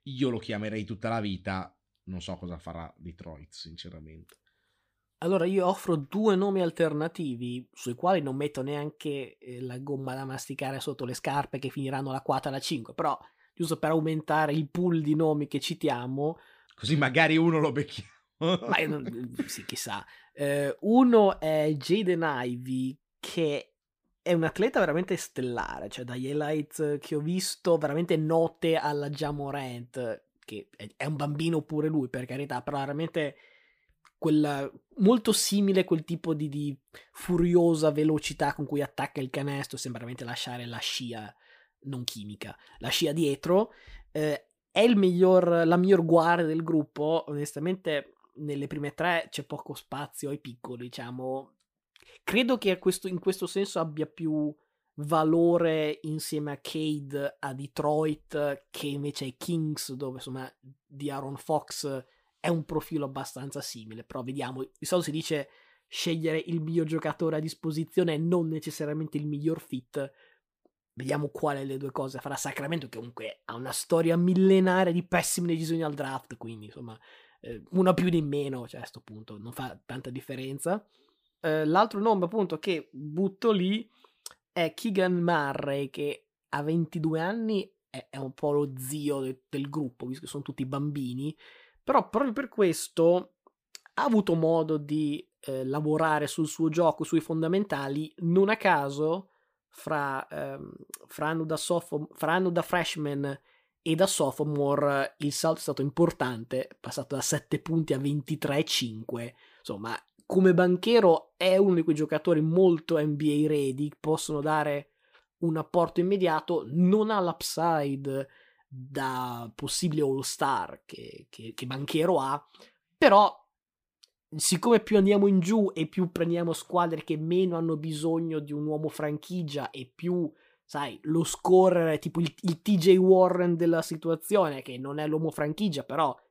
Io lo chiamerei tutta la vita. Non so cosa farà Detroit, sinceramente. Allora, io offro due nomi alternativi sui quali non metto neanche eh, la gomma da masticare sotto le scarpe che finiranno la quota alla 5, però, giusto per aumentare il pool di nomi che citiamo, così magari uno lo becchiamo. si, sì, chissà. Eh, uno è Jaden Ivy, che è un atleta veramente stellare, cioè dai Elite che ho visto, veramente note alla Jamorant, che è un bambino pure lui, per carità, però veramente molto simile a quel tipo di, di furiosa velocità con cui attacca il canestro, sembra veramente lasciare la scia non chimica, la scia dietro. Eh, è il miglior, la miglior guar del gruppo, onestamente nelle prime tre c'è poco spazio ai piccoli, diciamo... Credo che questo, in questo senso abbia più valore insieme a Cade a Detroit che invece ai Kings, dove insomma Di Aaron Fox è un profilo abbastanza simile. Però vediamo. di solito si dice scegliere il miglior giocatore a disposizione e non necessariamente il miglior fit. Vediamo quale delle due cose farà Sacramento, che comunque ha una storia millenaria di pessime decisioni al draft. Quindi, insomma, eh, una più di meno, cioè, a questo punto non fa tanta differenza. L'altro nome, appunto, che butto lì è Keegan Murray. Che a 22 anni è un po' lo zio de- del gruppo, visto che sono tutti bambini. Però proprio per questo ha avuto modo di eh, lavorare sul suo gioco, sui fondamentali. Non a caso, fra ehm, anno da, da freshman e da sophomore, il salto è stato importante: è passato da 7 punti a 23,5. Insomma. Come banchero è uno di quei giocatori molto NBA ready, possono dare un apporto immediato. Non ha l'upside da possibile all-star che, che, che Banchero ha. però siccome più andiamo in giù e più prendiamo squadre che meno hanno bisogno di un uomo franchigia, e più sai, lo scorrere è tipo il, il T.J. Warren della situazione, che non è l'uomo franchigia, però